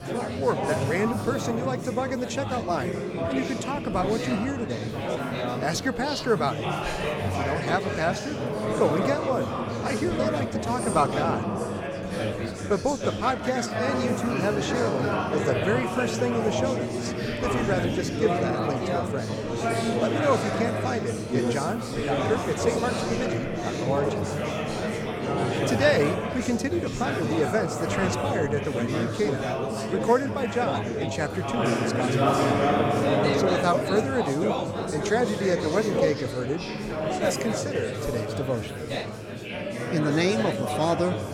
or that random person you like to bug in the checkout line, and you can talk about what you hear today. Ask your pastor about it. If you don't have a pastor, go and get one. I hear they like to talk about God. But both the podcast and YouTube have a share link as the very first thing in the show notes, if you'd rather just give that link to a friend. Let me know if you can't find it at john.kirk at saintmarksbemidji.org. Today, we continue to ponder the events that transpired at the wedding in Cana, recorded by John in chapter 2 of his Gospel account. So without further ado, and tragedy at the wedding cake averted, let us consider today's devotion. In the name of the Father,